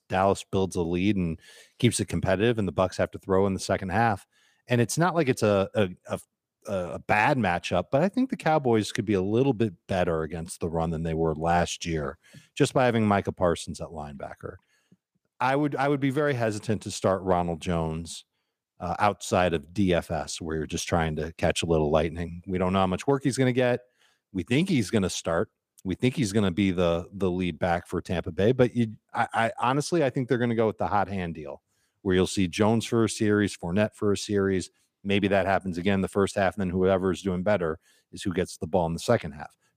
Dallas builds a lead and keeps it competitive and the Bucks have to throw in the second half. And it's not like it's a a, a, a bad matchup, but I think the Cowboys could be a little bit better against the run than they were last year just by having Micah Parsons at linebacker. I would I would be very hesitant to start Ronald Jones uh, outside of DFS where you're just trying to catch a little lightning. We don't know how much work he's going to get. We think he's going to start. We think he's going to be the the lead back for Tampa Bay. But you, I, I honestly, I think they're going to go with the hot hand deal, where you'll see Jones for a series, Fournette for a series. Maybe that happens again in the first half, and then whoever is doing better is who gets the ball in the second half.